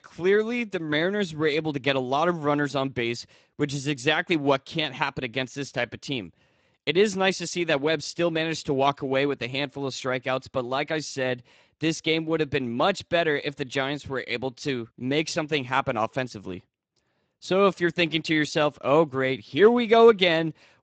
clearly the Mariners were able to get a lot of runners on base, which is exactly what can't happen against this type of team. It is nice to see that Webb still managed to walk away with a handful of strikeouts, but like I said, this game would have been much better if the Giants were able to make something happen offensively. So, if you're thinking to yourself, "Oh, great, here we go again.